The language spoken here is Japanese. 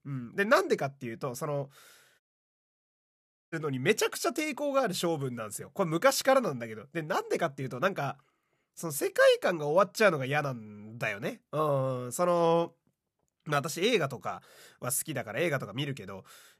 、うん、でなんでかっていうとそのするのにめちゃくちゃ抵抗がある勝負なんですよこれ昔からなんだけどでなんでかっていうとなんかその世界観が終わっちゃうのが嫌なんだよねうーんその私映画とかは好きだから映画とか見るけど